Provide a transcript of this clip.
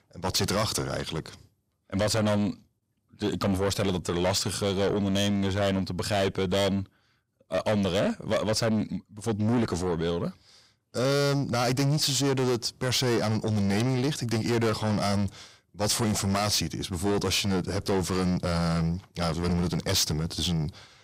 Wat zit erachter eigenlijk? En wat zijn dan, ik kan me voorstellen dat er lastigere ondernemingen zijn om te begrijpen dan andere. Wat zijn bijvoorbeeld moeilijke voorbeelden? Um, nou, ik denk niet zozeer dat het per se aan een onderneming ligt. Ik denk eerder gewoon aan wat voor informatie het is. Bijvoorbeeld als je het hebt over een, um, ja, we noemen het een estimate, dus een,